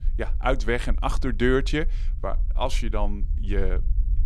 ja, uitweg, een achterdeurtje, waar als je dan je,